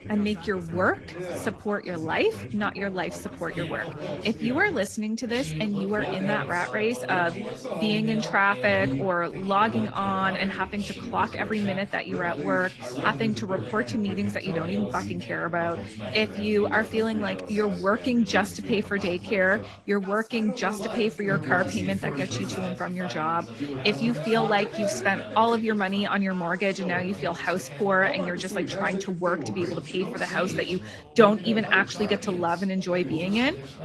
and make your work support your life not your life support your work if you are listening to this and you are in that rat race of being in traffic or logging on and having to clock every minute that you're at work, having to report to meetings that you don't even fucking care about. If you are feeling like you're working just to pay for daycare, you're working just to pay for your car payment that gets you to and from your job. If you feel like you've spent all of your money on your mortgage and now you feel house poor and you're just like trying to work to be able to pay for the house that you don't even actually get to love and enjoy being in.